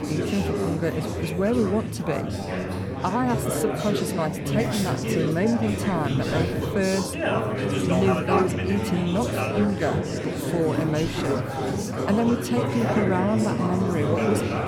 eating for hunger is, is where we want to be i ask the subconscious mind to take them back to the moment in time that they first knew that they was eating not for hunger but for emotion and then we take a look around that memory what was